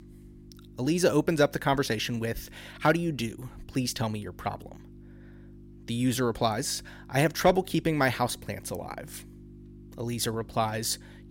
Aliza opens up the conversation with, How do you do? Please tell me your problem. The user replies, I have trouble keeping my houseplants alive. Aliza replies,